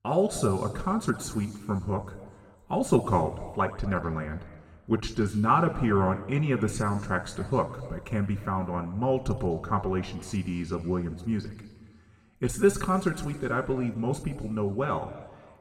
also a concert suite from Hook, also called Flight to Neverland, which does not appear on any of the soundtracks to Hook, but can be found on multiple compilation CDs of Williams' music. It's this concert suite that I believe most people know well,